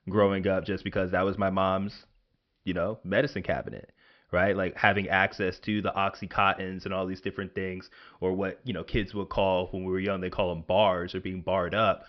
growing up just because that was my mom's you know medicine cabinet right like having access to the oxycottons and all these different things or what you know kids would call when we were young they call them bars or being barred up